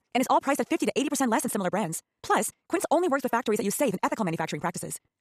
And is all priced at 50 to 80% less than similar brands. Plus, Quince only works with factories that use safe and ethical manufacturing practices.